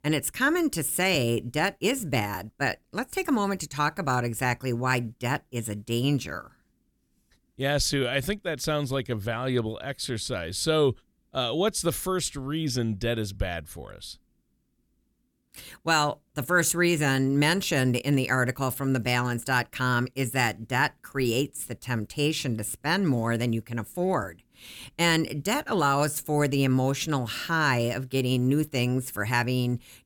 And it's common to say debt is bad, but let's take a moment to talk about exactly why debt is a danger. Yeah. Sue, I think that sounds like a valuable exercise. So, uh, what's the first reason debt is bad for us well the first reason mentioned in the article from the balance.com is that debt creates the temptation to spend more than you can afford and debt allows for the emotional high of getting new things for having